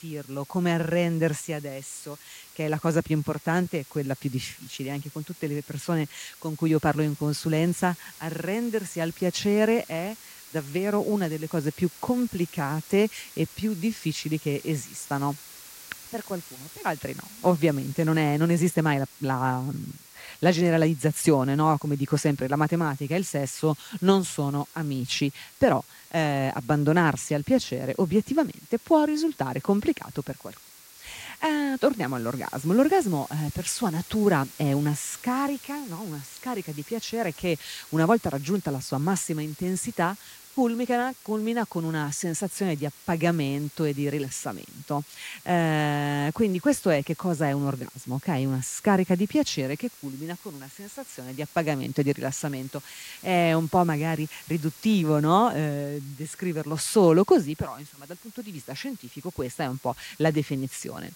come arrendersi adesso che è la cosa più importante e quella più difficile anche con tutte le persone con cui io parlo in consulenza arrendersi al piacere è davvero una delle cose più complicate e più difficili che esistano per qualcuno, per altri no. Ovviamente non, è, non esiste mai la, la, la generalizzazione, no? come dico sempre, la matematica e il sesso non sono amici, però eh, abbandonarsi al piacere obiettivamente può risultare complicato per qualcuno. Eh, torniamo all'orgasmo. L'orgasmo eh, per sua natura è una scarica, no? una scarica di piacere che, una volta raggiunta la sua massima intensità, culmica, culmina con una sensazione di appagamento e di rilassamento. Eh, quindi questo è che cosa è un orgasmo? Okay? Una scarica di piacere che culmina con una sensazione di appagamento e di rilassamento. È un po' magari riduttivo no? eh, descriverlo solo così, però, insomma, dal punto di vista scientifico questa è un po' la definizione.